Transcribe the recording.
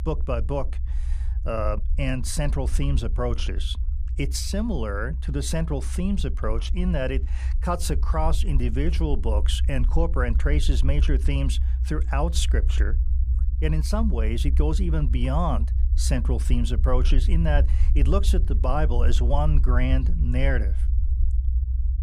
book by book and central themes approaches. It's similar to the central themes approach in that it cuts across individual books and corpora and traces major themes throughout scripture. And in some ways, it goes even beyond central themes approaches in that it looks at the Bible as one grand narrative